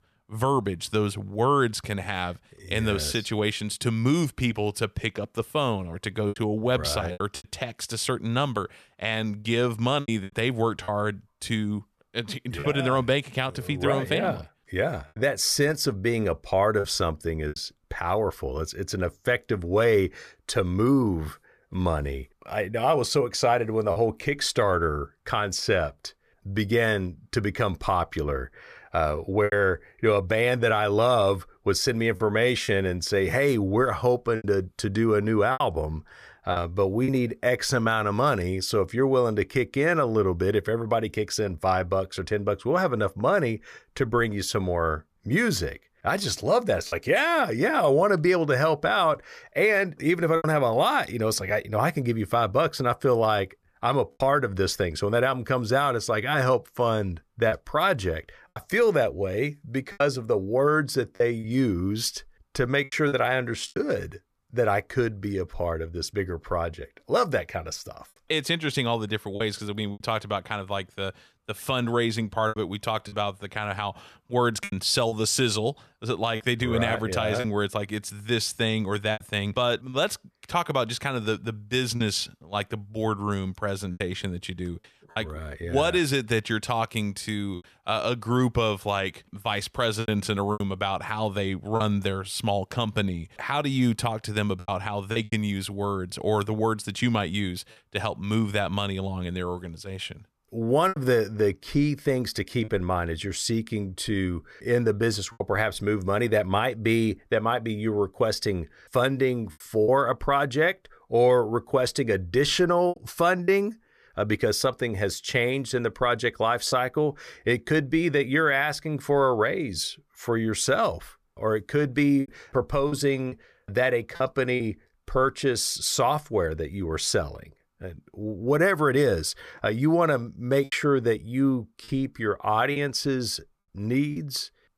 verbiage those words can have in yes. those situations to move people to pick up the phone or to go to a website right. or to text a certain number and give money that they've worked hard to, to yeah. put in their own bank account to feed their right. own family yeah. yeah that sense of being a part of something is powerful it's it's an effective way to move money I I was so excited when the whole Kickstarter concept, began to become popular uh where you know a band that I love would send me information and say hey we're hoping to to do a new album uh, but we need x amount of money so if you're willing to kick in a little bit if everybody kicks in five bucks or ten bucks we'll have enough money to bring you some more music I just love that it's like yeah yeah I want to be able to help out and even if i don't have a lot you know it's like I, you know I can give you five bucks and I feel like i'm a part of this thing so when that album comes out it's like i help fund that project i feel that way because of the words that they used to make sure that i understood that i could be a part of this bigger project love that kind of stuff it's interesting all the different ways because i mean we've talked about kind of like the the fundraising part of it we talked about the kind of how words can sell the sizzle is it like they do in right, advertising yeah. where it's like it's this thing or that thing but let's talk about just kind of the the business like the boardroom presentation that you do like right, yeah. what is it that you're talking to a, a group of like vice presidents in a room about how they run their small company how do you talk to them about how they can use words or the words that you might use to help move that money along in their organization one of the the key things to keep in mind is you're seeking to in the business world perhaps move money that might be that might be you requesting funding for a project or requesting additional funding uh, because something has changed in the project life cycle it could be that you're asking for a raise for yourself or it could be proposing that a company purchase software that you are selling and whatever it is, uh, you want to make sure that you keep your audience's needs